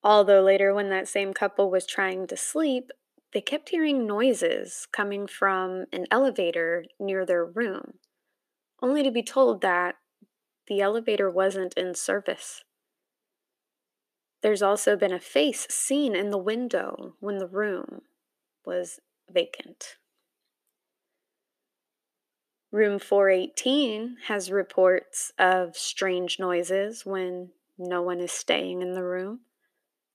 Although later when that same couple was trying to sleep, they kept hearing noises coming from an elevator near their room, only to be told that the elevator wasn't in service. There's also been a face seen in the window when the room was vacant. Room 418 has reports of strange noises when no one is staying in the room,